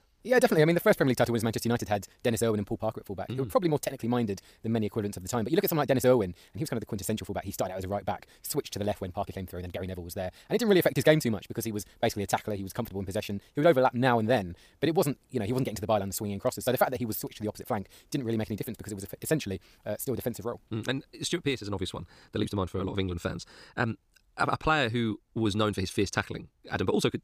Yeah, definitely. I mean, the first Premier League title winners, Manchester United, had Dennis Irwin and Paul Parker at fullback. Mm. They were probably more technically minded than many equivalents of the time. But you look at someone like Dennis Irwin, and he was kind of the quintessential fullback. He started out as a right back, switched to the left when Parker came through, and then Gary Neville was there. And it didn't really affect his game too much because he was basically a tackler. He was comfortable in possession. He would overlap now and then, but it wasn't. You know, he wasn't getting to the byline and swinging crosses. So the fact that he was switched to the opposite flank didn't really make any difference because it was a f- essentially uh, still a defensive role. Mm. And Stuart Pearce is an obvious one that leaps to mind for a lot of England fans. Um, a, a player who was known for his fierce tackling, Adam, but also could,